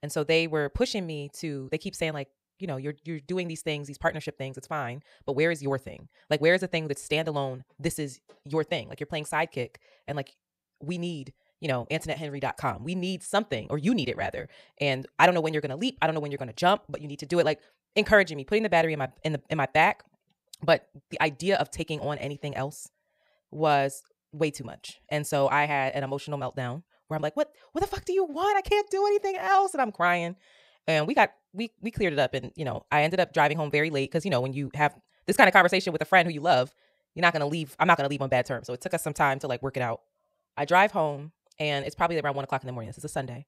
and so they were pushing me to. They keep saying like, you know, you're you're doing these things, these partnership things. It's fine, but where is your thing? Like, where is the thing that's standalone? This is your thing. Like you're playing sidekick, and like we need, you know, AntoinetteHenry.com. We need something or you need it rather. And I don't know when you're going to leap. I don't know when you're going to jump, but you need to do it. Like encouraging me, putting the battery in my, in the, in my back. But the idea of taking on anything else was way too much. And so I had an emotional meltdown where I'm like, what? what the fuck do you want? i can't do anything else. and i'm crying. and we got, we, we cleared it up and, you know, i ended up driving home very late because, you know, when you have this kind of conversation with a friend who you love, you're not gonna leave, i'm not gonna leave on bad terms. so it took us some time to like work it out. i drive home and it's probably around one o'clock in the morning. this is a sunday.